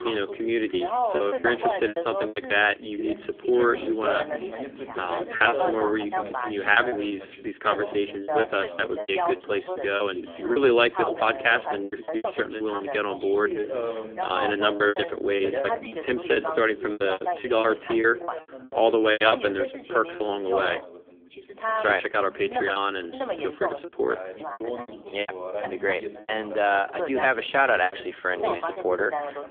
you know community. So if you're interested in something like that, you need support. You want to um, have somewhere where you can continue having these these conversations with us. That would be a good place to go. And if you really like this podcast, then you're you're certainly willing to get on board uh, in a number of different ways. Like. Tim said, starting from the two dollar tier, all the way up, and there's perks along the way. Let's so right. check out our Patreon and feel free to support. Yeah, that'd be great. And uh, I do have a shout out actually for a new supporter.